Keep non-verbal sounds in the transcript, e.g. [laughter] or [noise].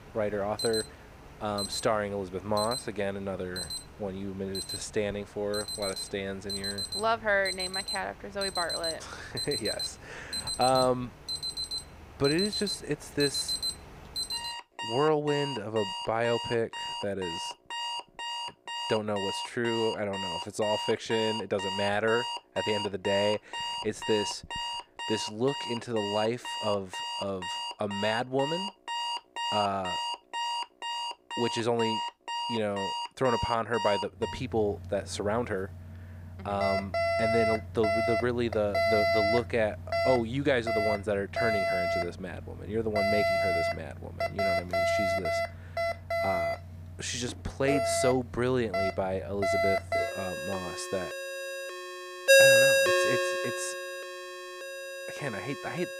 writer author, um, starring Elizabeth Moss. Again, another one you admitted to standing for. A lot of stands in your Love her. Name my cat after Zoe Bartlett. [laughs] yes. Um But it is just it's this whirlwind of a biopic that is don't know what's true. I don't know if it's all fiction. It doesn't matter at the end of the day. It's this this look into the life of of a mad woman, uh, which is only, you know, thrown upon her by the, the people that surround her. Mm-hmm. Um, and then the the really the the the look at oh, you guys are the ones that are turning her into this mad woman. You're the one making her this mad woman. You know what I mean? She's this uh she just played so brilliantly by Elizabeth uh, Moss that I don't know. It's, it's, it's again, I hate, I hate,